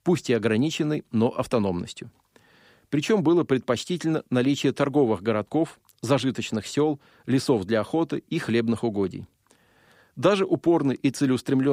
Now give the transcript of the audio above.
пусть и ограниченной, но автономностью. Причем было предпочтительно наличие торговых городков, зажиточных сел, лесов для охоты и хлебных угодий. Даже упорный и